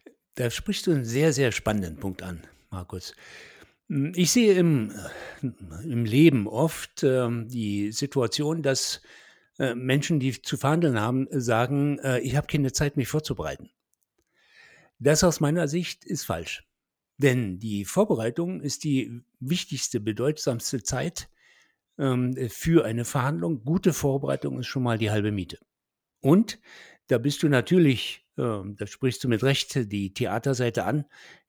Da sprichst du einen sehr, sehr spannenden Punkt an, Markus. Ich sehe im, im Leben oft äh, die Situation, dass. Menschen, die zu verhandeln haben, sagen, äh, ich habe keine Zeit, mich vorzubereiten. Das aus meiner Sicht ist falsch. Denn die Vorbereitung ist die wichtigste, bedeutsamste Zeit ähm, für eine Verhandlung. Gute Vorbereitung ist schon mal die halbe Miete. Und da bist du natürlich, äh, da sprichst du mit Recht die Theaterseite an.